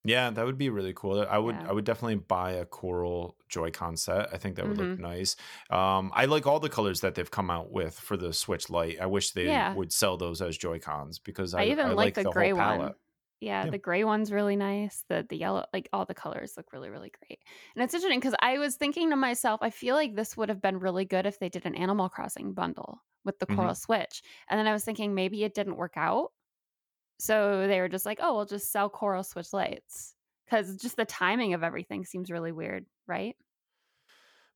yeah, that would be really cool. I would, yeah. I would definitely buy a coral Joy-Con set. I think that would mm-hmm. look nice. Um, I like all the colors that they've come out with for the Switch Light. I wish they yeah. would sell those as Joy Cons because I, I even I like the, the gray whole one. Palette. Yeah, yeah, the gray one's really nice. The the yellow, like all the colors look really, really great. And it's interesting because I was thinking to myself, I feel like this would have been really good if they did an Animal Crossing bundle with the Coral mm-hmm. Switch. And then I was thinking maybe it didn't work out. So they were just like, "Oh, we'll just sell Coral Switch lights," because just the timing of everything seems really weird, right?